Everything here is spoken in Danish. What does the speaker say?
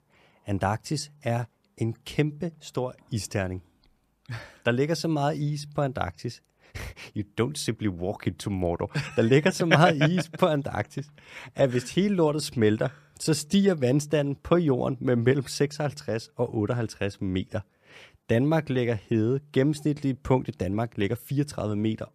Antarktis er en kæmpe stor isterning. Der ligger så meget is på Antarktis, you don't simply walk into Mordor. Der ligger så meget is på Antarktis, at hvis hele lortet smelter, så stiger vandstanden på jorden med mellem 56 og 58 meter. Danmark ligger hede. Gennemsnitligt punkt i Danmark ligger 34 meter